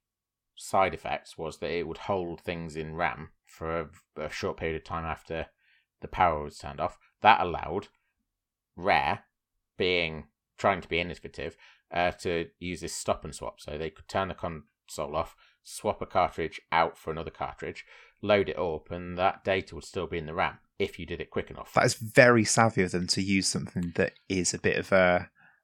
side effects was that it would hold things in ram for a, a short period of time after the power was turned off that allowed rare being trying to be innovative uh, to use this stop and swap so they could turn the console off swap a cartridge out for another cartridge load it up and that data would still be in the ram if you did it quick enough that's very savvy of them to use something that is a bit of a